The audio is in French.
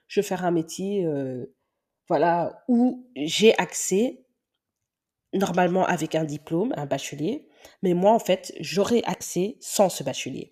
je vais faire un métier, euh, voilà, où j'ai accès normalement avec un diplôme, un bachelier. Mais moi, en fait, j'aurais accès sans ce bachelier.